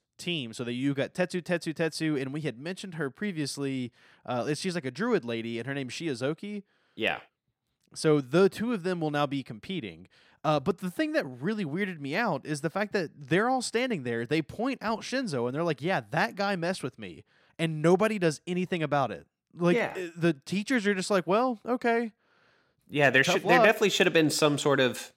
team. So that you got Tetsu Tetsu Tetsu, and we had mentioned her previously. Uh, she's like a druid lady, and her name's is Shiazoki. Yeah. So the two of them will now be competing. Uh, but the thing that really weirded me out is the fact that they're all standing there. They point out Shinzo, and they're like, "Yeah, that guy messed with me," and nobody does anything about it. Like yeah. the teachers are just like, "Well, okay." Yeah, there Tough should luck. there definitely should have been some sort of